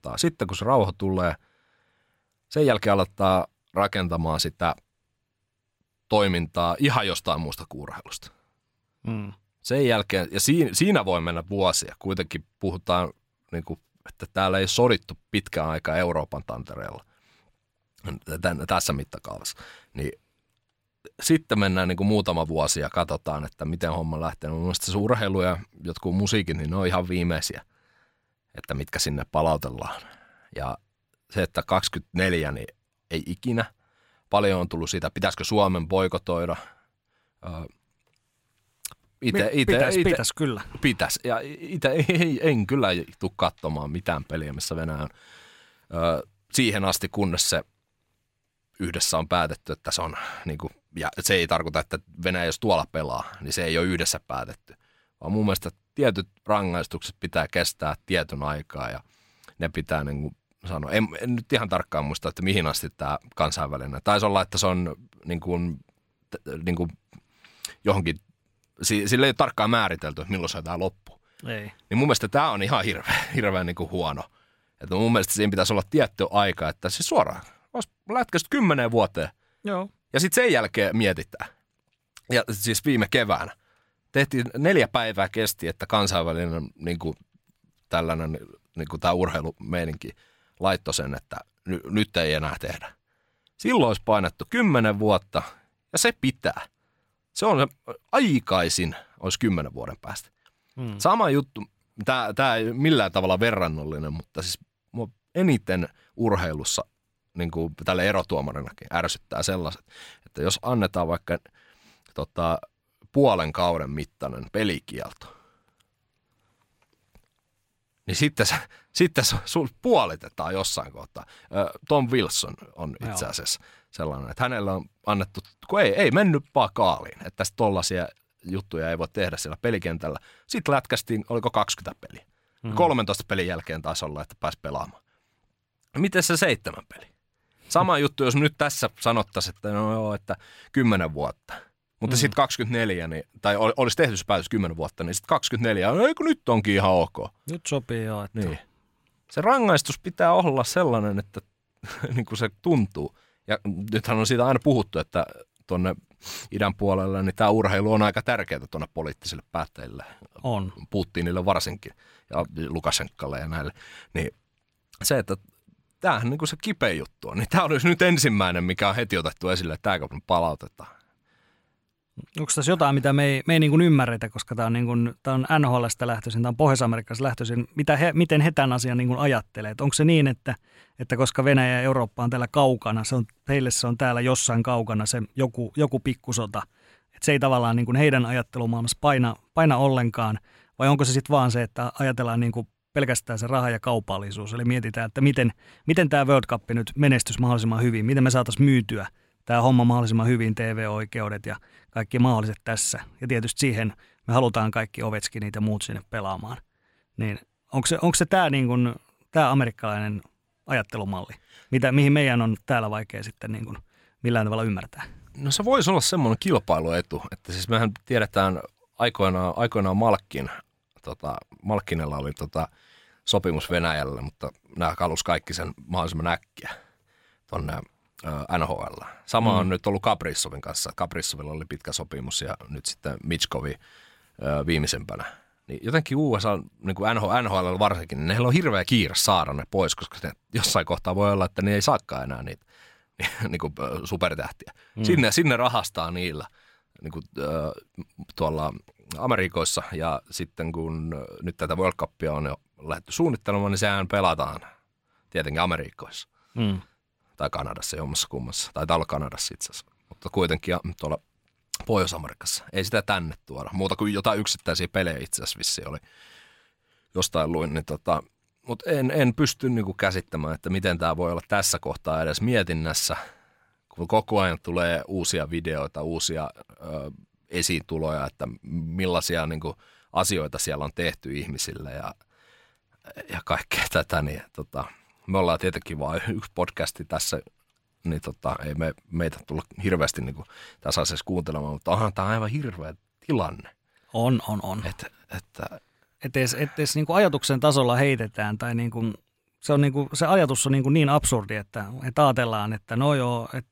sitten kun se rauha tulee sen jälkeen aletaan rakentamaan sitä toimintaa ihan jostain muusta kuurahallosta. Mm. ja siinä voi mennä vuosia kuitenkin puhutaan että täällä ei ole sodittu pitkään aikaa Euroopan tantereella Tässä mittakaavassa, sitten mennään niin kuin muutama vuosi ja katsotaan, että miten homma lähtee. Mun mielestä surheilu ja jotkut musiikit, niin ne on ihan viimeisiä, että mitkä sinne palautellaan. Ja se, että 24, niin ei ikinä. Paljon on tullut siitä, pitäisikö Suomen poikotoida. Pitäis, pitäis, pitäis kyllä. Pitäis. Ja ite, ei, ei, en kyllä tule katsomaan mitään peliä, missä Venäjä on. Siihen asti, kunnes se yhdessä on päätetty, että se on... Niin kuin ja se ei tarkoita, että Venäjä jos tuolla pelaa, niin se ei ole yhdessä päätetty. Mielestäni tietyt rangaistukset pitää kestää tietyn aikaa ja ne pitää niin Sano. En, en nyt ihan tarkkaan muista, että mihin asti tämä kansainvälinen. Taisi olla, että se on niin kuin, niin kuin johonkin, sille ei ole tarkkaan määritelty, että milloin se on Mielestäni tämä on ihan hirve, hirveän niin huono. Mielestäni siinä pitäisi olla tietty aika, että se siis suoraan. Olisi kymmeneen vuoteen. Joo. Ja sitten sen jälkeen mietitään. Ja siis viime keväänä tehtiin neljä päivää kesti, että kansainvälinen niin kuin tällainen niin urheilumeilinkki laittoi sen, että nyt ei enää tehdä. Silloin olisi painettu kymmenen vuotta ja se pitää. Se on aikaisin, olisi kymmenen vuoden päästä. Hmm. Sama juttu, tämä ei millään tavalla verrannollinen, mutta siis eniten urheilussa. Niin Tällä erotuomarinnakin ärsyttää sellaiset, että jos annetaan vaikka tota, puolen kauden mittainen pelikielto, niin sitten, sitten sul su, puolitetaan jossain kohtaa. Tom Wilson on itse asiassa Joo. sellainen, että hänellä on annettu, kun ei, ei mennyt pakaaliin, että tällaisia juttuja ei voi tehdä sillä pelikentällä. Sitten lätkästiin, oliko 20 peliä? Mm-hmm. 13 pelin jälkeen taas olla, että pääs pelaamaan. Miten se seitsemän peli? Sama juttu, jos nyt tässä sanottaisiin, että kymmenen no vuotta. Mutta mm. sitten 24, niin, tai ol, olisi tehty päätös kymmenen vuotta, niin sitten 24, no nyt onkin ihan ok. Nyt sopii joo, että... niin. Se rangaistus pitää olla sellainen, että niinku se tuntuu. Ja nythän on siitä aina puhuttu, että tuonne idän puolella niin tämä urheilu on aika tärkeää tuonne poliittisille päätteille. On. Putinille varsinkin, ja Lukashenkalle ja näille. Niin se, että... Tämähän on niin se kipeä juttu, on, niin tämä olisi nyt ensimmäinen, mikä on heti otettu esille, että tämä palauteta. Onko tässä jotain, mitä me ei, me ei niin kuin ymmärretä, koska tämä on, niin on NHListä lähtöisin, tämä on Pohjois-Amerikasta lähtöisin, mitä he, miten he asia asian niin ajattelee? Että onko se niin, että, että koska Venäjä ja Eurooppa on täällä kaukana, se on, heille se on täällä jossain kaukana se joku, joku pikkusota, että se ei tavallaan niin kuin heidän ajattelumaailmassa paina, paina ollenkaan, vai onko se sitten vaan se, että ajatellaan... Niin kuin pelkästään se raha ja kaupallisuus, eli mietitään, että miten, miten tämä World Cup nyt menestys mahdollisimman hyvin, miten me saataisiin myytyä tämä homma mahdollisimman hyvin, TV-oikeudet ja kaikki mahdolliset tässä, ja tietysti siihen me halutaan kaikki Ovechkinit ja muut sinne pelaamaan. Niin Onko se tämä niin amerikkalainen ajattelumalli, mitä, mihin meidän on täällä vaikea sitten niin kun millään tavalla ymmärtää? No se voisi olla semmoinen kilpailuetu, että siis mehän tiedetään aikoinaan, aikoinaan malkkin, Tota, Malkkinella oli tota, sopimus Venäjälle, mutta nämä kalusivat kaikki sen mahdollisimman äkkiä tuonne uh, NHL. Sama mm. on nyt ollut kaprissovin kanssa. Kaprissovilla oli pitkä sopimus ja nyt sitten Mitskovi uh, viimisempänä. Niin jotenkin USA, niin kuin NHL varsinkin, niin heillä on hirveä kiire saada ne pois, koska ne, jossain kohtaa voi olla, että ne ei saakaan enää niitä niin kuin, supertähtiä. Mm. Sinne sinne rahastaa niillä niin kuin, uh, tuolla. Amerikoissa ja sitten kun nyt tätä World Cupia on jo lähdetty suunnittelemaan, niin sehän pelataan tietenkin Amerikoissa mm. tai Kanadassa jommassa kummassa, tai täällä Kanadassa itse mutta kuitenkin tuolla Pohjois-Amerikassa, ei sitä tänne tuoda, muuta kuin jotain yksittäisiä pelejä itse asiassa oli jostain luin, niin tota, mutta en, en pysty niinku käsittämään, että miten tämä voi olla tässä kohtaa edes mietinnässä, kun koko ajan tulee uusia videoita, uusia ö, tuloja, että millaisia niin kuin, asioita siellä on tehty ihmisille ja, ja kaikkea tätä. Niin, tota, me ollaan tietenkin vain yksi podcasti tässä, niin tota, ei me, meitä tulla hirveästi niin tasaisesti kuuntelemaan, mutta onhan tämä aivan hirveä tilanne. On, on, on. Että, että et edes, et edes, niin kuin ajatuksen tasolla heitetään tai... Niin se, on niinku, se ajatus on niinku niin absurdi, että, että, ajatellaan, että no joo,